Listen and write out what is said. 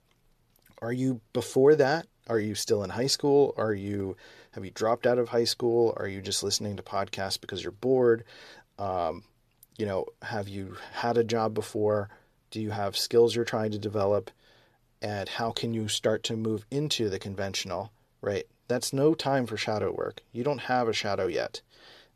Are you before that? Are you still in high school? Are you, have you dropped out of high school? Are you just listening to podcasts because you're bored? Um, you know, have you had a job before? Do you have skills you're trying to develop? And how can you start to move into the conventional? Right, that's no time for shadow work. You don't have a shadow yet.